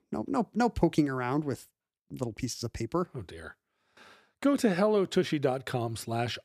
No no no poking around with little pieces of paper. Oh dear. Go to hellotushy.com/slash